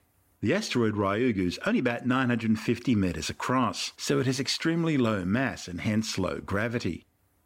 The asteroid Ryugu is only about 950 metres across, so it has extremely low mass and hence low gravity.